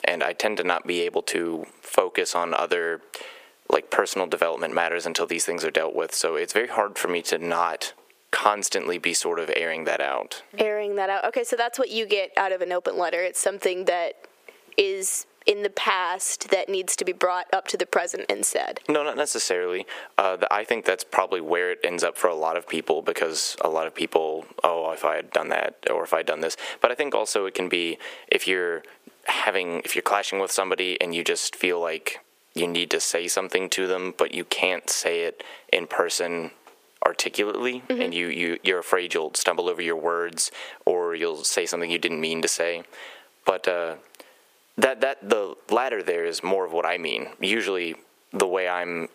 and I tend to not be able to focus on other like personal development matters until these things are dealt with, so it's very hard for me to not constantly be sort of airing that out, airing that out, okay, so that's what you get out of an open letter. It's something that is in the past that needs to be brought up to the present and said. no not necessarily uh, the, i think that's probably where it ends up for a lot of people because a lot of people oh if i had done that or if i had done this but i think also it can be if you're having if you're clashing with somebody and you just feel like you need to say something to them but you can't say it in person articulately mm-hmm. and you, you you're afraid you'll stumble over your words or you'll say something you didn't mean to say but uh. That, that the latter there is more of what I mean. Usually, the way I'm